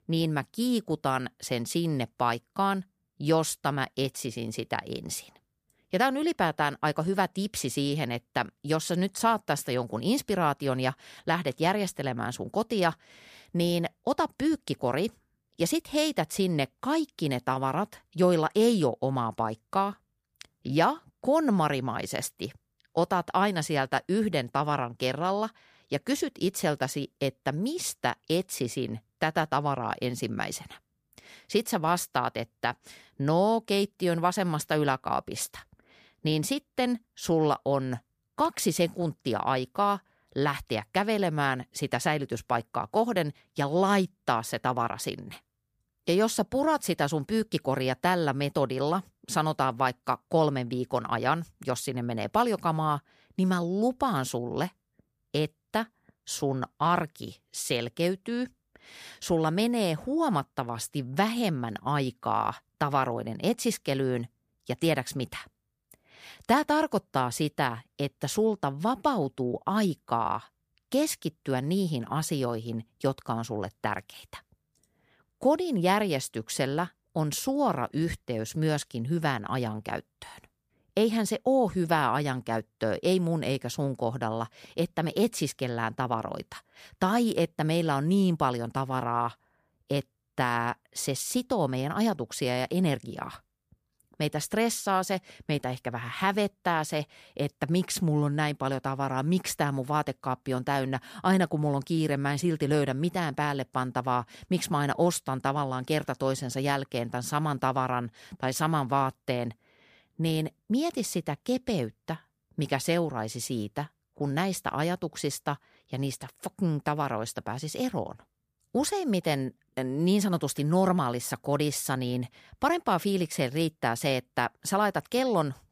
niin mä kiikutan sen sinne paikkaan, josta mä etsisin sitä ensin. Ja tämä on ylipäätään aika hyvä tipsi siihen, että jos sä nyt saat tästä jonkun inspiraation ja lähdet järjestelemään sun kotia, niin ota pyykkikori, ja sit heität sinne kaikki ne tavarat, joilla ei ole omaa paikkaa, ja konmarimaisesti otat aina sieltä yhden tavaran kerralla ja kysyt itseltäsi, että mistä etsisin tätä tavaraa ensimmäisenä. Sitten sä vastaat, että no, keittiön vasemmasta yläkaapista. Niin sitten sulla on kaksi sekuntia aikaa, lähteä kävelemään sitä säilytyspaikkaa kohden ja laittaa se tavara sinne. Ja jos sä purat sitä sun pyykkikoria tällä metodilla, sanotaan vaikka kolmen viikon ajan, jos sinne menee paljon kamaa, niin mä lupaan sulle, että sun arki selkeytyy. Sulla menee huomattavasti vähemmän aikaa tavaroiden etsiskelyyn ja tiedäks mitä? Tämä tarkoittaa sitä, että sulta vapautuu aikaa keskittyä niihin asioihin, jotka on sulle tärkeitä. Kodin järjestyksellä on suora yhteys myöskin hyvään ajankäyttöön. Eihän se ole hyvää ajankäyttöä, ei mun eikä sun kohdalla, että me etsiskellään tavaroita. Tai että meillä on niin paljon tavaraa, että se sitoo meidän ajatuksia ja energiaa meitä stressaa se, meitä ehkä vähän hävettää se, että miksi mulla on näin paljon tavaraa, miksi tämä mun vaatekaappi on täynnä, aina kun mulla on kiire, mä en silti löydä mitään päälle pantavaa, miksi mä aina ostan tavallaan kerta toisensa jälkeen tämän saman tavaran tai saman vaatteen, niin mieti sitä kepeyttä, mikä seuraisi siitä, kun näistä ajatuksista ja niistä fucking tavaroista pääsisi eroon. Useimmiten niin sanotusti normaalissa kodissa, niin parempaa fiilikseen riittää se, että sä laitat kellon